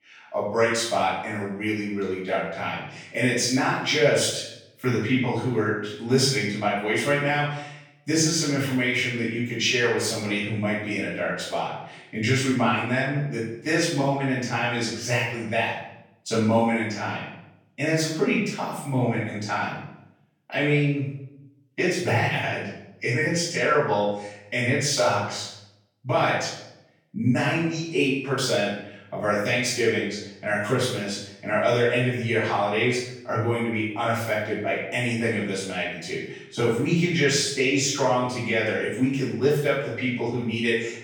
a bright spot in a really, really dark time. And it's not just for the people who are listening to my voice right now. This is some information that you could share with somebody who might be in a dark spot and just remind them that this moment in time is exactly that. It's a moment in time and it's a pretty tough moment in time. I mean, it's bad and it's terrible and it sucks, but. 98% 98% of our Thanksgivings and our Christmas and our other end of the year holidays are going to be unaffected by anything of this magnitude. So, if we can just stay strong together, if we can lift up the people who need it,